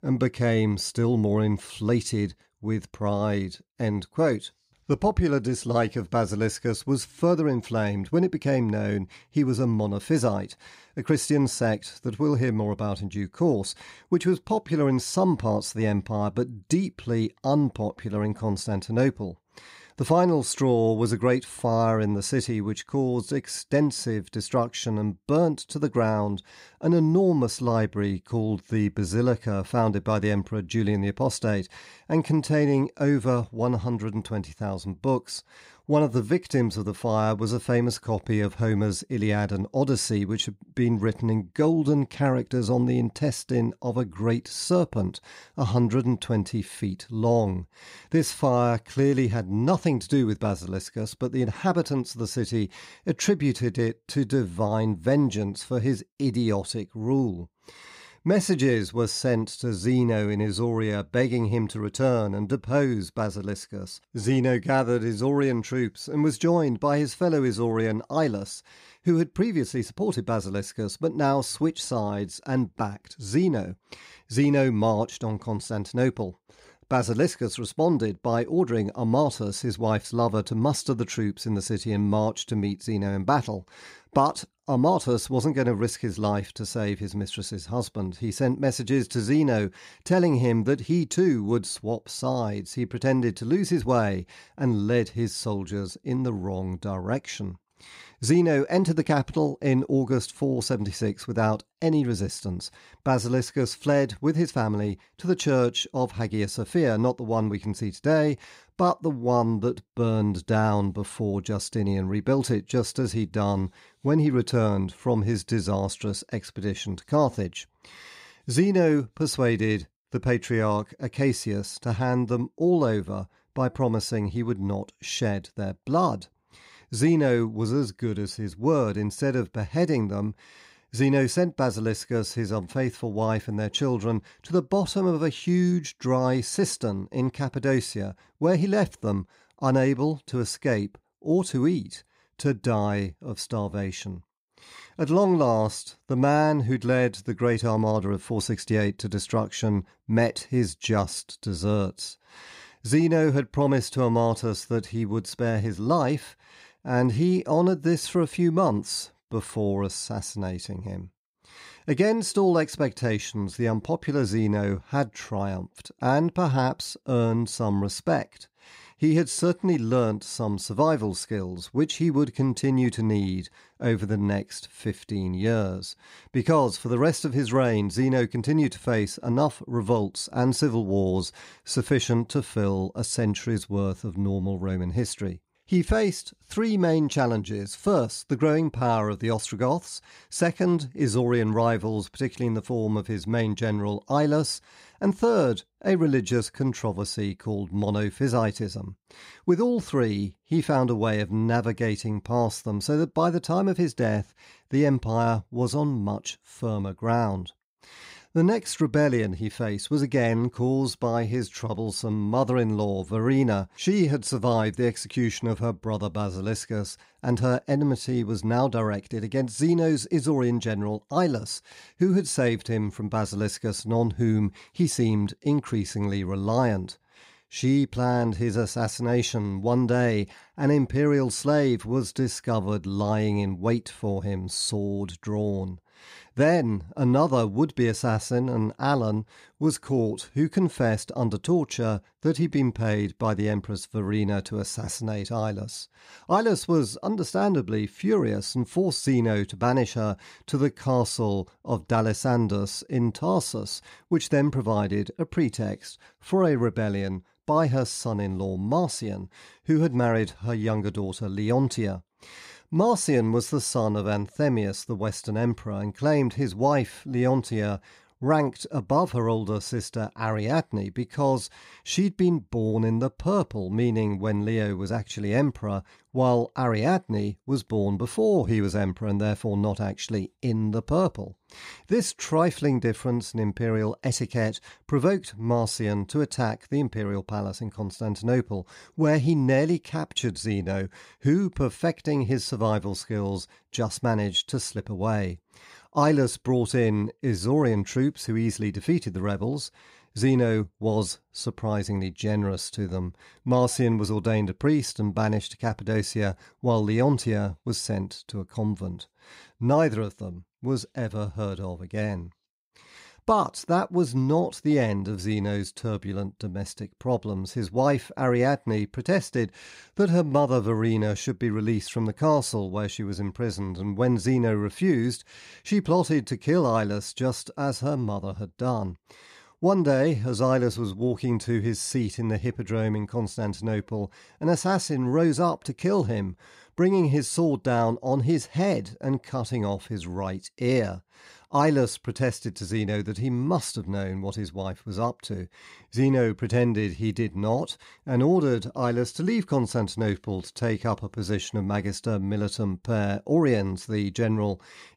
and became still more inflated with pride. End quote. The popular dislike of Basiliscus was further inflamed when it became known he was a monophysite, a Christian sect that we'll hear more about in due course, which was popular in some parts of the empire but deeply unpopular in Constantinople. The final straw was a great fire in the city which caused extensive destruction and burnt to the ground an enormous library called the Basilica, founded by the Emperor Julian the Apostate, and containing over 120,000 books. One of the victims of the fire was a famous copy of Homer's Iliad and Odyssey, which had been written in golden characters on the intestine of a great serpent 120 feet long. This fire clearly had nothing. To do with Basiliscus, but the inhabitants of the city attributed it to divine vengeance for his idiotic rule. Messages were sent to Zeno in Isauria begging him to return and depose Basiliscus. Zeno gathered Isaurian troops and was joined by his fellow Isaurian, Ilus, who had previously supported Basiliscus but now switched sides and backed Zeno. Zeno marched on Constantinople basiliscus responded by ordering amatus, his wife's lover, to muster the troops in the city and march to meet zeno in battle. but amatus wasn't going to risk his life to save his mistress's husband. he sent messages to zeno, telling him that he too would swap sides. he pretended to lose his way and led his soldiers in the wrong direction. Zeno entered the capital in August 476 without any resistance. Basiliscus fled with his family to the church of Hagia Sophia, not the one we can see today, but the one that burned down before Justinian rebuilt it, just as he'd done when he returned from his disastrous expedition to Carthage. Zeno persuaded the patriarch Acacius to hand them all over by promising he would not shed their blood. Zeno was as good as his word. Instead of beheading them, Zeno sent Basiliscus, his unfaithful wife, and their children to the bottom of a huge dry cistern in Cappadocia, where he left them, unable to escape or to eat, to die of starvation. At long last, the man who'd led the great armada of 468 to destruction met his just deserts. Zeno had promised to Amartus that he would spare his life. And he honoured this for a few months before assassinating him. Against all expectations, the unpopular Zeno had triumphed and perhaps earned some respect. He had certainly learnt some survival skills, which he would continue to need over the next 15 years, because for the rest of his reign, Zeno continued to face enough revolts and civil wars sufficient to fill a century's worth of normal Roman history. He faced three main challenges. First, the growing power of the Ostrogoths. Second, Isaurian rivals, particularly in the form of his main general, Ilus. And third, a religious controversy called Monophysitism. With all three, he found a way of navigating past them so that by the time of his death, the empire was on much firmer ground. The next rebellion he faced was again caused by his troublesome mother-in-law, Verena. She had survived the execution of her brother Basiliscus, and her enmity was now directed against Zeno's Isaurian general, Ilus, who had saved him from Basiliscus and on whom he seemed increasingly reliant. She planned his assassination. One day, an imperial slave was discovered lying in wait for him, sword drawn. Then another would be assassin, an Alan, was caught who confessed under torture that he had been paid by the Empress Verena to assassinate Ailas. Ailas was understandably furious and forced Zeno to banish her to the castle of Dallisandus in Tarsus, which then provided a pretext for a rebellion by her son in law Marcian, who had married her younger daughter Leontia. Marcion was the son of Anthemius, the western emperor, and claimed his wife Leontia ranked above her older sister Ariadne because she'd been born in the purple meaning when leo was actually emperor while ariadne was born before he was emperor and therefore not actually in the purple this trifling difference in imperial etiquette provoked marcian to attack the imperial palace in constantinople where he nearly captured zeno who perfecting his survival skills just managed to slip away Aylus brought in Isaurian troops who easily defeated the rebels. Zeno was surprisingly generous to them. Marcian was ordained a priest and banished to Cappadocia, while Leontia was sent to a convent. Neither of them was ever heard of again but that was not the end of zeno's turbulent domestic problems. his wife ariadne protested that her mother verena should be released from the castle where she was imprisoned, and when zeno refused, she plotted to kill ilus just as her mother had done. one day, as ilus was walking to his seat in the hippodrome in constantinople, an assassin rose up to kill him, bringing his sword down on his head and cutting off his right ear. Ilus protested to Zeno that he must have known what his wife was up to. Zeno pretended he did not, and ordered Ilus to leave Constantinople to take up a position of Magister Militum Per Oriens, the general